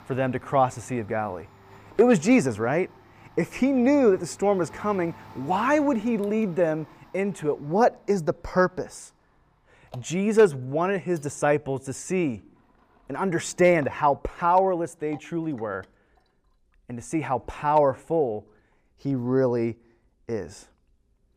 For them to cross the Sea of Galilee. It was Jesus, right? If He knew that the storm was coming, why would He lead them into it? What is the purpose? Jesus wanted His disciples to see and understand how powerless they truly were and to see how powerful He really is.